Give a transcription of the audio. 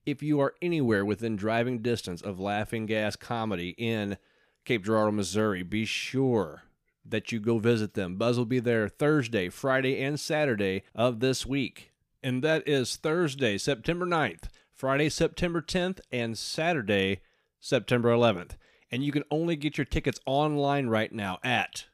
if you are anywhere within driving distance of laughing gas comedy in cape girardeau missouri be sure that you go visit them buzz will be there thursday friday and saturday of this week and that is thursday september 9th Friday, September 10th, and Saturday, September 11th. And you can only get your tickets online right now at